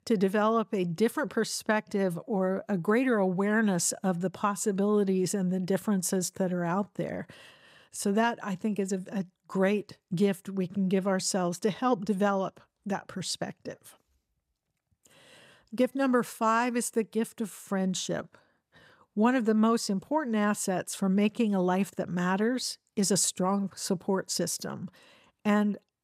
to develop a different perspective or a greater awareness of the possibilities and the differences that are out there. So, that I think is a, a great gift we can give ourselves to help develop that perspective. Gift number five is the gift of friendship one of the most important assets for making a life that matters is a strong support system and